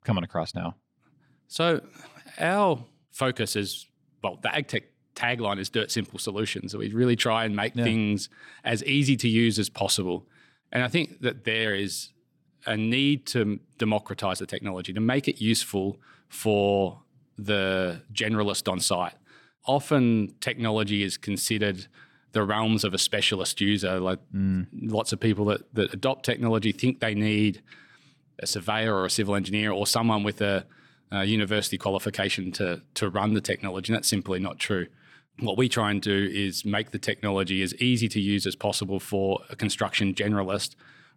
coming across now so our focus is well the agtech tagline is dirt simple solutions so we really try and make yeah. things as easy to use as possible and i think that there is a need to democratize the technology to make it useful for the generalist on site Often technology is considered the realms of a specialist user. Like mm. lots of people that, that adopt technology think they need a surveyor or a civil engineer or someone with a, a university qualification to, to run the technology, and that's simply not true. What we try and do is make the technology as easy to use as possible for a construction generalist